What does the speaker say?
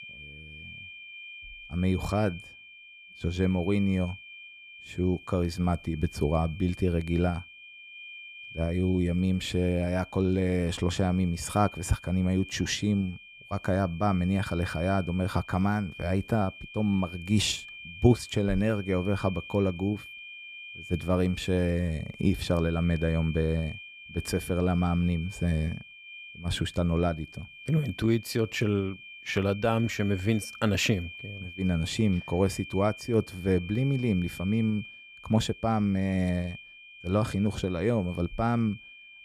המיוחד, זוז'ה מוריניו, שהוא כריזמטי בצורה בלתי רגילה. זה היו ימים שהיה כל שלושה ימים משחק, ושחקנים היו תשושים. רק היה בא, מניח עליך יד, אומר לך, קמן, והיית פתאום מרגיש בוסט של אנרגיה עובר לך בכל הגוף. זה דברים שאי אפשר ללמד היום בבית ספר למאמנים, זה משהו שאתה נולד איתו. כאילו, אינטואיציות של אדם שמבין אנשים. כן, מבין אנשים, קורא סיטואציות, ובלי מילים, לפעמים, כמו שפעם, זה לא החינוך של היום, אבל פעם...